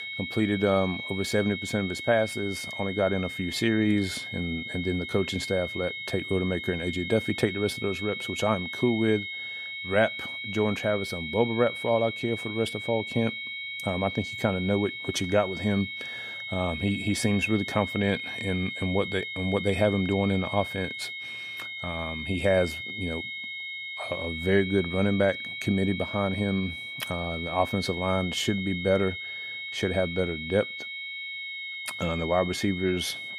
Completed um, over seventy percent of his passes. Only got in a few series, and, and then the coaching staff let Tate Rotemaker and AJ Duffy take the rest of those reps, which I am cool with. Rap, Jordan Travis on bubble wrap for all I care for the rest of fall camp. Um, I think you kind of know what, what you got with him. Um, he he seems really confident in, in what they in what they have him doing in the offense. Um, he has you know a, a very good running back committee behind him. Uh, the offensive line should be better. Should have better depth. Uh, the wide receivers